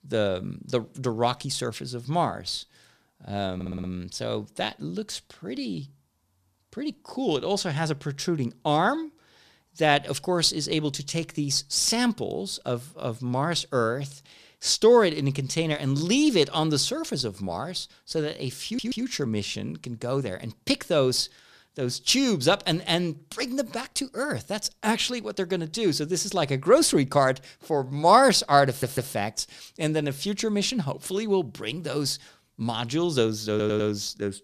the the, the rocky surface of Mars. Um, so that looks pretty pretty cool. It also has a protruding arm that, of course, is able to take these samples of, of Mars Earth. Store it in a container and leave it on the surface of Mars so that a future mission can go there and pick those those tubes up and and bring them back to Earth. That's actually what they're going to do. So this is like a grocery cart for Mars artifacts, and then a future mission hopefully will bring those modules, those those